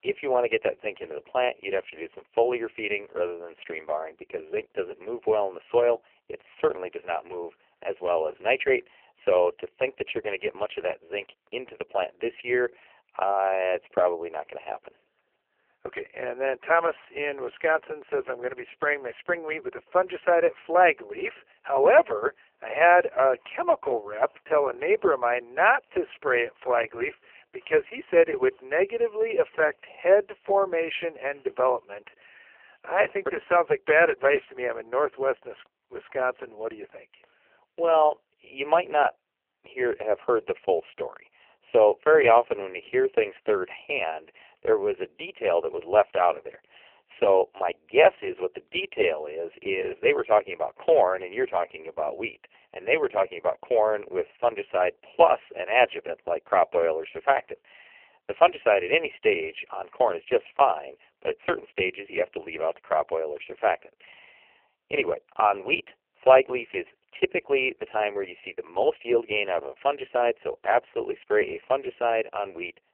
If you want to get that zinc into the plant, you'd have to do some foliar feeding rather than stream barring because zinc doesn't move well in the soil. It certainly does not move as well as nitrate. So to think that you're going to get much of that zinc into the plant this year, uh, it's probably not going to happen. Okay, and then Thomas in Wisconsin says I am going to be spraying my spring wheat with a fungicide at flag leaf. However, I had a chemical rep tell a neighbor of mine not to spray at flag leaf because he said it would negatively affect head formation and development. I think this sounds like bad advice to me. I am in northwest Wisconsin. What do you think? Well, you might not here have heard the full story. So very often when you hear things third hand there was a detail that was left out of there. So my guess is what the detail is is they were talking about corn and you're talking about wheat and they were talking about corn with fungicide plus an adjuvant like crop oil or surfactant. The fungicide at any stage on corn is just fine, but at certain stages you have to leave out the crop oil or surfactant. Anyway, on wheat Flag leaf is typically the time where you see the most yield gain out of a fungicide. So, absolutely spray a fungicide on wheat